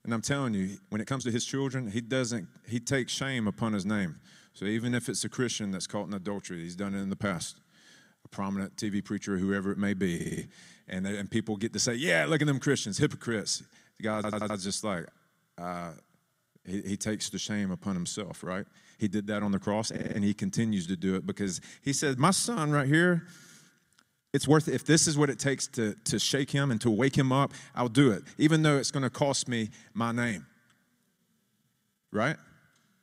and i 'm telling you when it comes to his children he doesn't he takes shame upon his name, so even if it 's a christian that's caught in adultery he 's done it in the past, a prominent TV preacher, whoever it may be, and and people get to say, Yeah, look at them christians hypocrites God's just like uh, he, he takes the shame upon himself right he did that on the cross and he continues to do it because he said my son right here it's worth if this is what it takes to, to shake him and to wake him up i'll do it even though it's going to cost me my name right